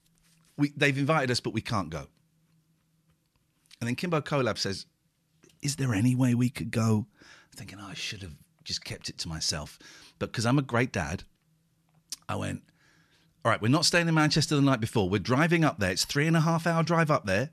we, they've invited us, but we can't go. And then Kimbo Collab says, "Is there any way we could go?" I'm thinking oh, I should have just kept it to myself, but because I'm a great dad, I went all right we're not staying in manchester the night before we're driving up there it's three and a half hour drive up there